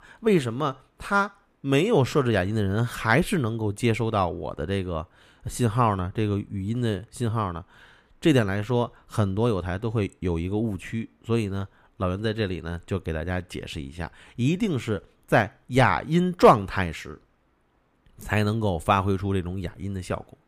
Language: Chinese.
，为什么它没有设置雅音的人还是能够接收到我的这个信号呢？这个语音的信号呢？这点来说，很多有台都会有一个误区，所以呢。老文在这里呢，就给大家解释一下，一定是在哑音状态时才能够发挥出这种哑音的效果